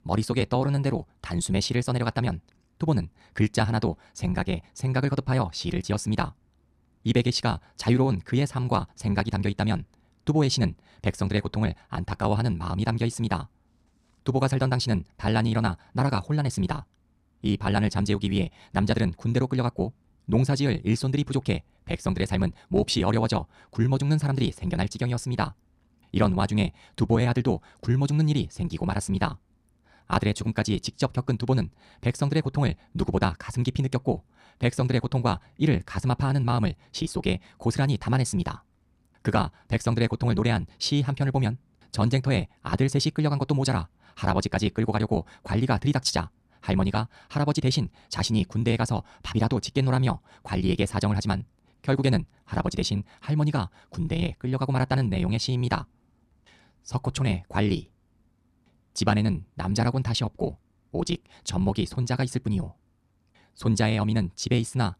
머릿속에 떠오르는 대로 단숨에 시를 써내려갔다면 투보는 글자 하나도 생각에 생각을 거듭하여 시를 지었습니다. 이백의 시가 자유로운 그의 삶과 생각이 담겨 있다면 투보의 시는 백성들의 고통을 안타까워하는 마음이 담겨 있습니다. 두보가 살던 당시는 반란이 일어나 나라가 혼란했습니다. 이 반란을 잠재우기 위해 남자들은 군대로 끌려갔고 농사지을 일손들이 부족해 백성들의 삶은 몹시 어려워져 굶어 죽는 사람들이 생겨날 지경이었습니다. 이런 와중에 두보의 아들도 굶어 죽는 일이 생기고 말았습니다. 아들의 죽음까지 직접 겪은 두보는 백성들의 고통을 누구보다 가슴 깊이 느꼈고, 백성들의 고통과 이를 가슴 아파하는 마음을 시 속에 고스란히 담아냈습니다. 그가 백성들의 고통을 노래한 시 한편을 보면, 전쟁터에 아들 셋이 끌려간 것도 모자라, 할아버지까지 끌고 가려고 관리가 들이닥치자, 할머니가 할아버지 대신 자신이 군대에 가서 밥이라도 짓겠노라며, 관리에게 사정을 하지만 결국에는 할아버지 대신 할머니가 군대에 끌려가고 말았다는 내용의 시입니다. 서코촌의 관리 집안에는 남자라곤 다시 없고 오직 젖목이 손자가 있을 뿐이요 손자의 어미는 집에 있으나